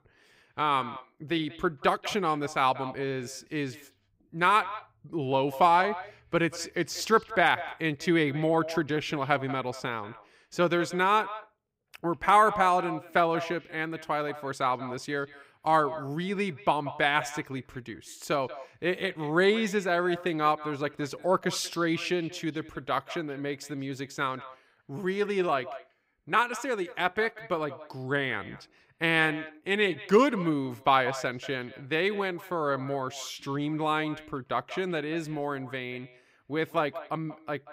um, the production on this album is is not lo-fi but it's it's stripped back into a more traditional heavy metal sound so there's not where Power Paladin Fellowship and the Twilight Force album this year are really bombastically produced. So it, it raises everything up. There's like this orchestration to the production that makes the music sound really like, not necessarily epic, but like grand. And in a good move by Ascension, they went for a more streamlined production that is more in vain. With like um like